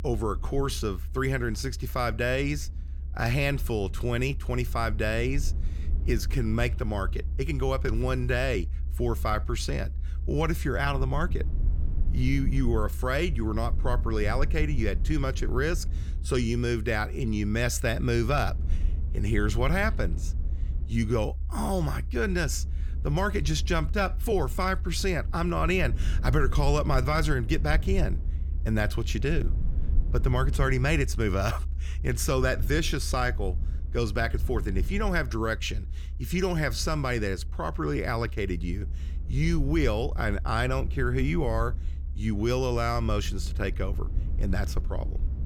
over a course of 365 days a handful 20 25 days is can make the market. It can go up in one day 4 or 5%. Well, what if you're out of the market? You you were afraid, you were not properly allocated, you had too much at risk, so you moved out and you mess that move up and here's what happens. You go, "Oh my goodness, the market just jumped up 4 or 5%. I'm not in. I better call up my advisor and get back in." And that's what you do. But the market's already made its move up and so that vicious cycle goes back and forth and if you don't have direction if you don't have somebody that has properly allocated you you will and i don't care who you are you will allow emotions to take over and that's a problem